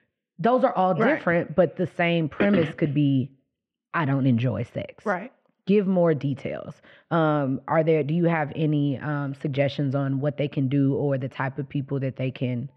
Do those are all right. different, but the same premise could be. I don't enjoy sex. Right. Give more details. Um, are there? Do you have any um, suggestions on what they can do, or the type of people that they can